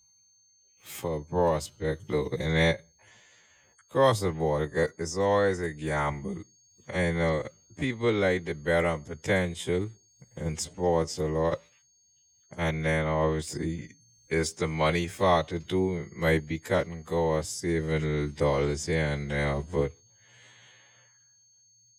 for a prospect though, is it? Cross the board, it's always a gamble. I know people like the better potential in sports a lot. And then obviously it's the money factor too. It might be cutting costs, saving little dollars here and there. But